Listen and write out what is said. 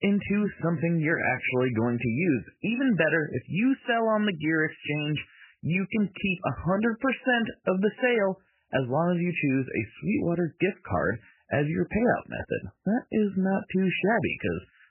into something you're actually going to use. Even better, if you sell on the Gear Exchange, you can keep 100% of the sale as long as you choose a Sweetwater gift card as your payout method. That is not too shabby, because